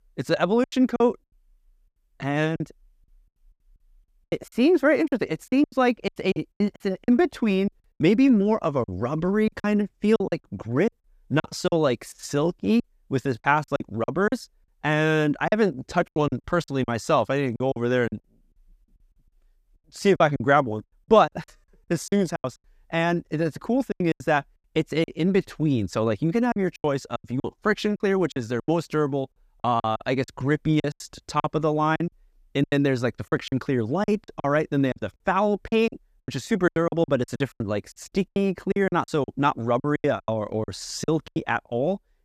It's an evolution coat. And it seems very interesting. It seems like it's, a, it's an in-between, maybe more of a rubbery kind of feel, like grip, not so like silky with this past like rubbers and i haven't touched one personally myself i didn't go over there and see if i can grab one but it's soon's house and the cool thing is that it's a in between so like you can have your choice of you'll friction clear which is their most durable uh, i guess grippiest top of the line and then there's like the friction clear light all right then they have the foul paint which is super durable but it's a different like sticky clear not so not rubbery or, or silky at all